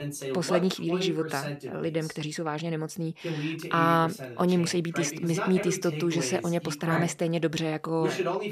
v posledních chvílích života lidem, kteří jsou vážně nemocní, a oni musí být jist, mít jistotu, že se o ně postaráme stejně dobře, jako